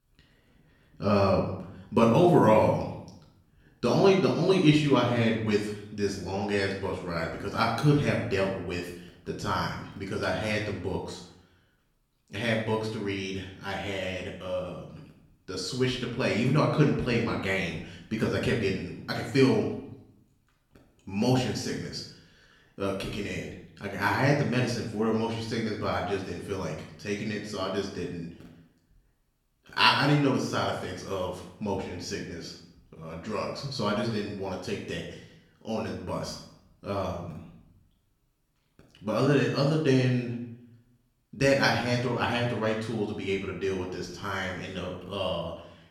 um uh, but overall the only the only issue I had with this long ass bus ride because I could have dealt with the time because I had the books. I had books to read. I had um uh, the switch to play, even though I couldn't play my game because I kept getting I can feel motion sickness uh kicking in. I, I had the medicine for the emotion sickness, but I just didn't feel like taking it, so I just didn't I, I didn't know the side effects of motion sickness uh drugs so i just didn't want to take that on this bus um but other than other than that i had to i had the right tools to be able to deal with this time and the, uh